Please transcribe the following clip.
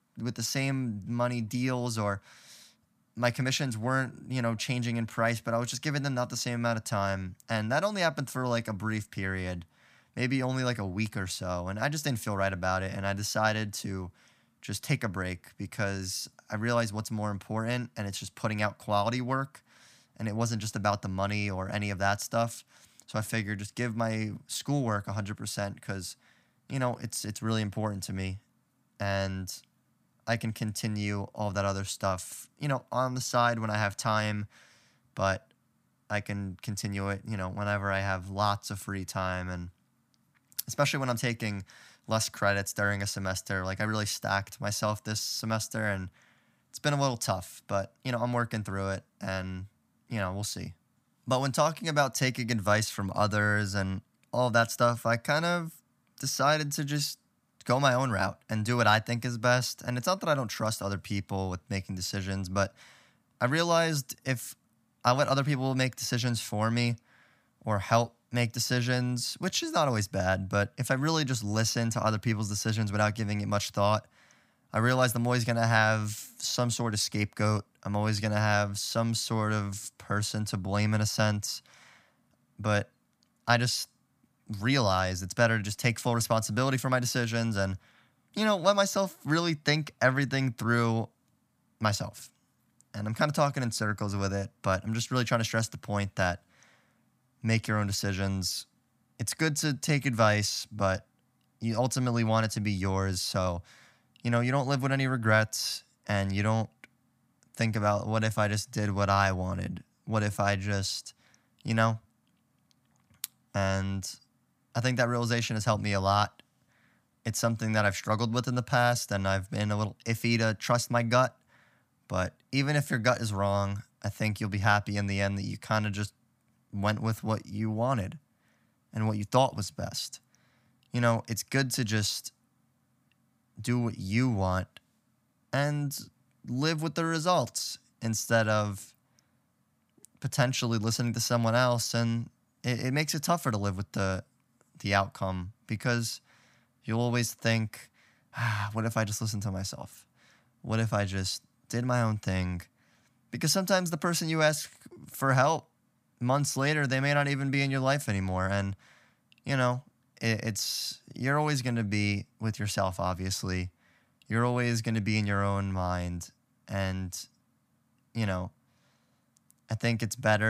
with the same money deals, or my commissions weren't you know changing in price, but I was just giving them not the same amount of time, and that only happened for like a brief period maybe only like a week or so and i just didn't feel right about it and i decided to just take a break because i realized what's more important and it's just putting out quality work and it wasn't just about the money or any of that stuff so i figured just give my school work 100% cuz you know it's it's really important to me and i can continue all that other stuff you know on the side when i have time but i can continue it you know whenever i have lots of free time and Especially when I'm taking less credits during a semester. Like, I really stacked myself this semester and it's been a little tough, but you know, I'm working through it and you know, we'll see. But when talking about taking advice from others and all that stuff, I kind of decided to just go my own route and do what I think is best. And it's not that I don't trust other people with making decisions, but I realized if I let other people make decisions for me or help, Make decisions, which is not always bad, but if I really just listen to other people's decisions without giving it much thought, I realize I'm always going to have some sort of scapegoat. I'm always going to have some sort of person to blame in a sense. But I just realize it's better to just take full responsibility for my decisions and, you know, let myself really think everything through myself. And I'm kind of talking in circles with it, but I'm just really trying to stress the point that. Make your own decisions. It's good to take advice, but you ultimately want it to be yours. So, you know, you don't live with any regrets and you don't think about what if I just did what I wanted? What if I just, you know? And I think that realization has helped me a lot. It's something that I've struggled with in the past and I've been a little iffy to trust my gut. But even if your gut is wrong, I think you'll be happy in the end that you kind of just. Went with what you wanted, and what you thought was best. You know, it's good to just do what you want and live with the results instead of potentially listening to someone else. And it, it makes it tougher to live with the the outcome because you always think, ah, "What if I just listened to myself? What if I just did my own thing?" Because sometimes the person you ask for help months later they may not even be in your life anymore and you know it, it's you're always going to be with yourself obviously you're always going to be in your own mind and you know i think it's